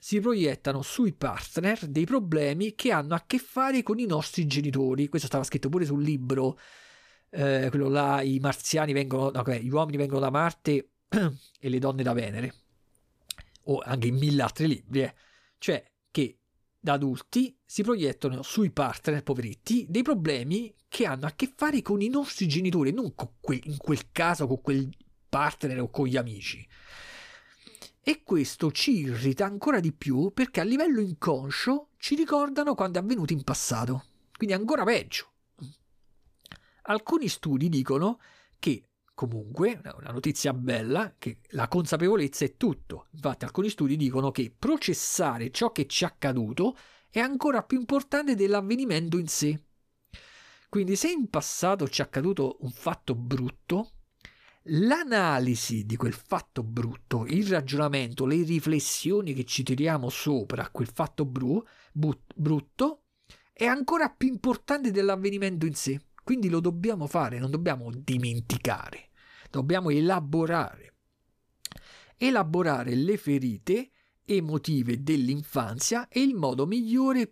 si proiettano sui partner dei problemi che hanno a che fare con i nostri genitori. Questo stava scritto pure sul libro, eh, quello là, gli no, uomini vengono da Marte e le donne da Venere. O anche in mille altri libri, eh. cioè che da adulti si proiettano sui partner poveretti dei problemi che hanno a che fare con i nostri genitori, non con quel, in quel caso con quel partner o con gli amici. E questo ci irrita ancora di più perché a livello inconscio ci ricordano quando è avvenuto in passato, quindi è ancora peggio. Alcuni studi dicono che Comunque, è una notizia bella, che la consapevolezza è tutto. Infatti alcuni studi dicono che processare ciò che ci è accaduto è ancora più importante dell'avvenimento in sé. Quindi se in passato ci è accaduto un fatto brutto, l'analisi di quel fatto brutto, il ragionamento, le riflessioni che ci tiriamo sopra a quel fatto brutto, è ancora più importante dell'avvenimento in sé. Quindi lo dobbiamo fare, non dobbiamo dimenticare, dobbiamo elaborare. Elaborare le ferite emotive dell'infanzia è il modo migliore